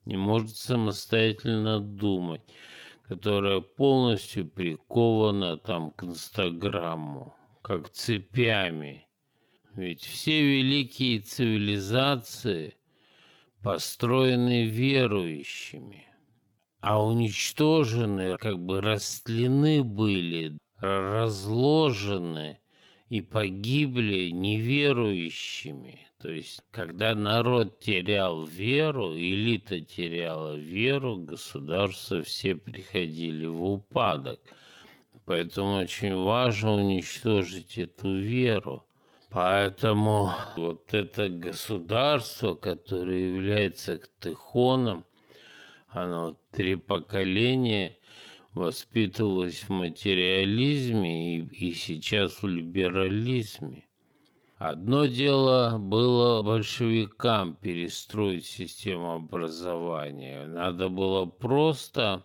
не может самостоятельно думать, которое полностью приковано там, к Инстаграму как цепями. Ведь все великие цивилизации построены верующими, а уничтожены, как бы растлены были, разложены и погибли неверующими. То есть, когда народ терял веру, элита теряла веру, государства все приходили в упадок. Поэтому очень важно уничтожить эту веру. Поэтому вот это государство, которое является Тихоном, оно три поколения воспитывалось в материализме и сейчас в либерализме. Одно дело было большевикам перестроить систему образования. Надо было просто